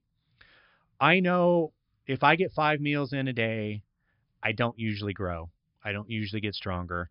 i know if i get five meals in a day I don't usually grow. I don't usually get stronger.